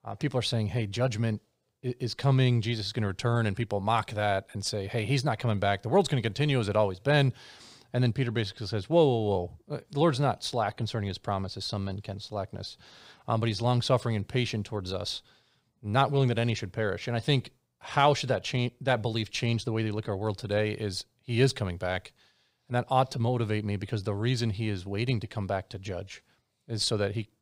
uh, people are saying, "Hey, judgment is coming. Jesus is going to return," and people mock that and say, "Hey, he's not coming back. The world's going to continue as it always been." And then Peter basically says, "Whoa, whoa, whoa! The Lord's not slack concerning His promises; some men can slackness, um, but He's long-suffering and patient towards us, not willing that any should perish." And I think how should that change? That belief change the way they look at our world today is He is coming back, and that ought to motivate me because the reason He is waiting to come back to judge is so that He